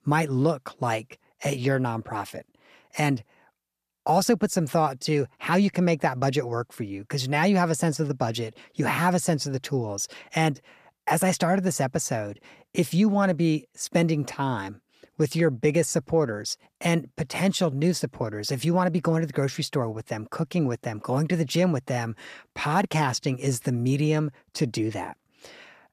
might look like at your nonprofit. And also put some thought to how you can make that budget work for you. Because now you have a sense of the budget, you have a sense of the tools. And as I started this episode, if you want to be spending time with your biggest supporters and potential new supporters, if you want to be going to the grocery store with them, cooking with them, going to the gym with them, podcasting is the medium to do that